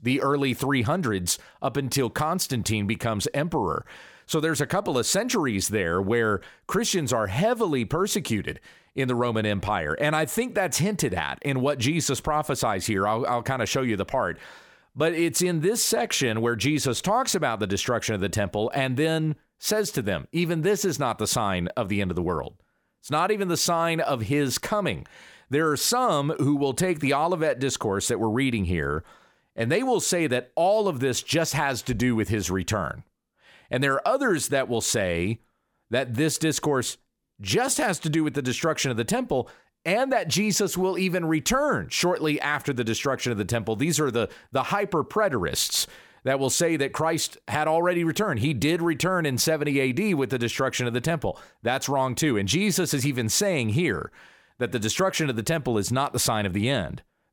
the early 300s, up until Constantine becomes emperor. So there's a couple of centuries there where Christians are heavily persecuted in the Roman Empire. And I think that's hinted at in what Jesus prophesies here. I'll, I'll kind of show you the part. But it's in this section where Jesus talks about the destruction of the temple and then. Says to them, even this is not the sign of the end of the world. It's not even the sign of his coming. There are some who will take the Olivet discourse that we're reading here and they will say that all of this just has to do with his return. And there are others that will say that this discourse just has to do with the destruction of the temple and that Jesus will even return shortly after the destruction of the temple. These are the, the hyper preterists. That will say that Christ had already returned. He did return in 70 AD with the destruction of the temple. That's wrong too. And Jesus is even saying here that the destruction of the temple is not the sign of the end,